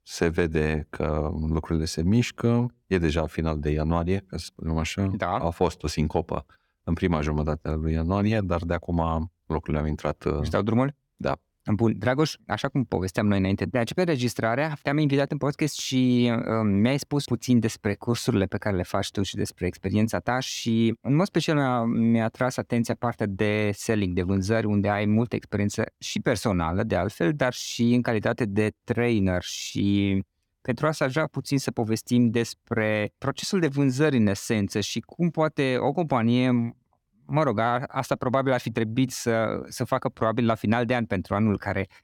se vede că lucrurile se mișcă. E deja final de ianuarie, ca să spunem așa. Da. A fost o sincopă în prima jumătate a lui ianuarie, dar de acum lucrurile au intrat. Îți drumul? Da. Bun, Dragos, așa cum povesteam noi înainte de a începe registrarea, te-am invitat în podcast și um, mi-ai spus puțin despre cursurile pe care le faci tu și despre experiența ta și în mod special mi-a mi atenția partea de selling, de vânzări, unde ai multă experiență și personală, de altfel, dar și în calitate de trainer și... Pentru asta aș vrea puțin să povestim despre procesul de vânzări în esență și cum poate o companie mă rog, ar, asta probabil ar fi trebuit să, să facă probabil la final de an pentru anul care,